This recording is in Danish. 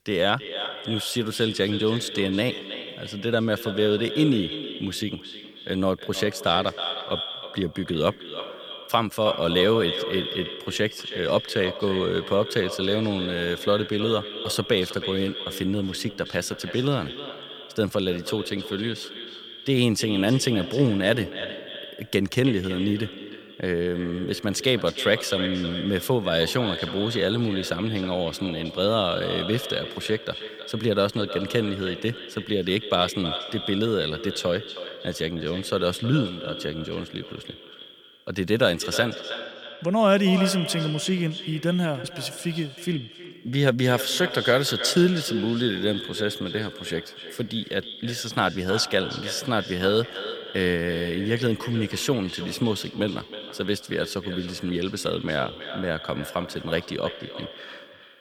det er, nu siger du selv, Jack Jones DNA, altså det der med at få det ind i musikken, når et projekt starter og bliver bygget op, frem for at lave et, et, et projekt, optag gå på optagelse, lave nogle flotte billeder, og så bagefter gå ind og finde noget musik, der passer til billederne i stedet for at lade de to ting følges. Det er en ting. En anden ting er brugen af det. Genkendeligheden i det. Hvis man skaber et track, som med få variationer kan bruges i alle mulige sammenhænge over sådan en bredere vifte af projekter, så bliver der også noget genkendelighed i det. Så bliver det ikke bare sådan det billede eller det tøj af Jack and Jones, så er det også lyden, der er Jack and Jones lige pludselig. Og det er det, der er interessant. Hvornår er det, I ligesom tænker musikken i den her specifikke film? vi har, vi har forsøgt at gøre det så tidligt som muligt i den proces med det her projekt, fordi at lige så snart vi havde skallen, lige så snart vi havde øh, i virkeligheden kommunikation til de små segmenter, så vidste vi, at så kunne vi ligesom hjælpe sig med at, med at, komme frem til den rigtige opbygning.